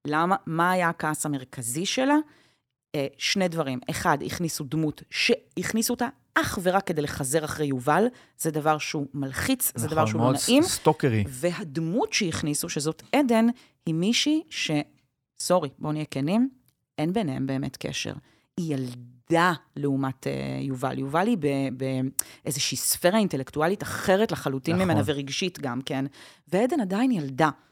למה? מה היה הכעס המרכזי שלה? אה, שני דברים. אחד, הכניסו דמות שהכניסו אותה. אך ורק כדי לחזר אחרי יובל, זה דבר שהוא מלחיץ, זה דבר שהוא מאוד לא נעים. ס- סטוקרי. והדמות שהכניסו, שזאת עדן, היא מישהי ש... סורי, בואו נהיה כנים, אין ביניהם באמת קשר. היא ילדה לעומת יובל. יובל היא באיזושהי ספירה אינטלקטואלית אחרת לחלוטין נכון. ממנה, ורגשית גם, כן. ועדן עדיין ילדה.